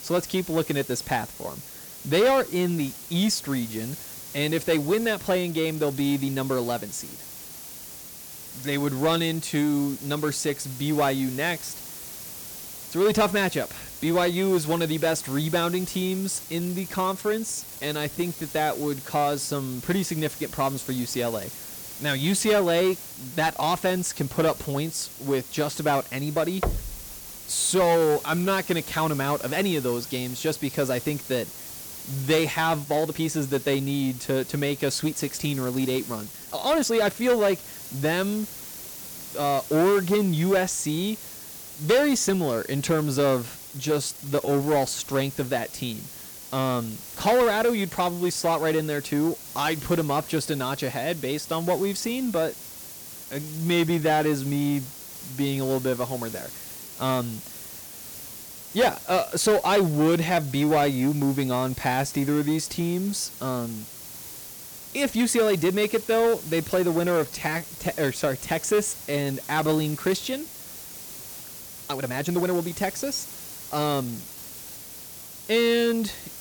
So let's keep looking at this path for them. They are in the East region, and if they win that playing game, they'll be the number 11 seed. They would run into number six BYU next. It's a really tough matchup. BYU is one of the best rebounding teams in the conference, and I think that that would cause some pretty significant problems for UCLA. Now, UCLA, that offense can put up points with just about anybody. So I'm not going to count them out of any of those games just because I think that they have all the pieces that they need to, to make a Sweet 16 or Elite 8 run. Honestly, I feel like them, uh, Oregon, USC, very similar in terms of just the overall strength of that team. Um, Colorado, you'd probably slot right in there too. I'd put them up just a notch ahead based on what we've seen, but maybe that is me being a little bit of a homer there. Um, yeah. Uh, so I would have BYU moving on past either of these teams. Um, if UCLA did make it though, they play the winner of Ta- Te- or sorry, Texas and Abilene Christian. I would imagine the winner will be Texas. Um, and